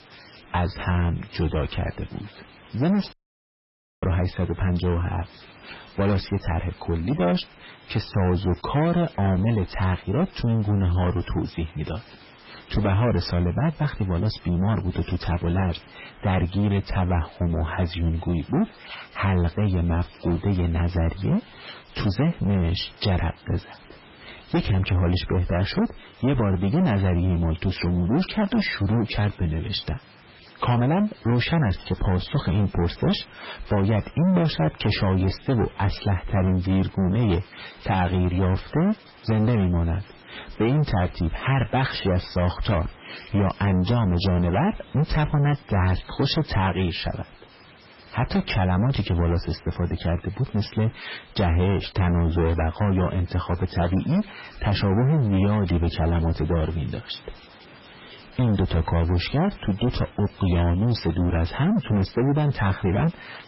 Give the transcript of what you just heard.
از هم جدا کرده بود زمستان 1857 والاس یه طرح کلی داشت که ساز و کار عامل تغییرات تو این گونه ها رو توضیح میداد تو بهار سال بعد وقتی والاس بیمار بود و تو تب و لرز درگیر توهم و هزیونگوی بود حلقه مفقوده نظریه تو ذهنش جرقه زد یکم که حالش بهتر شد یه بار دیگه نظریه مالتوس رو مرور کرد و شروع کرد به نوشتن کاملا روشن است که پاسخ این پرسش باید این باشد که شایسته و اصلحترین ترین زیرگونه تغییر یافته زنده می ماند. به این ترتیب هر بخشی از ساختار یا اندام جانور می تواند دستخوش تغییر شود. حتی کلماتی که والاس استفاده کرده بود مثل جهش، تنازع بقا یا انتخاب طبیعی تشابه زیادی به کلمات داروین داشت. این دوتا کاوشگر تو دوتا اقیانوس دور از هم تونسته بودن تقریبا